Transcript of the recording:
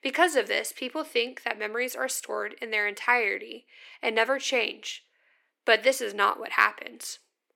Because of this, people think that memories are stored in their entirety and never change. But this is not what happens.